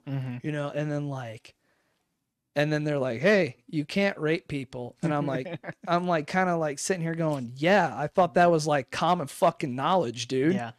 Mm-hmm. You know, and then like. And then they're like, hey, you can't rape people. And I'm like, I'm like, kind of like sitting here going, yeah, I thought that was like common fucking knowledge, dude. Yeah.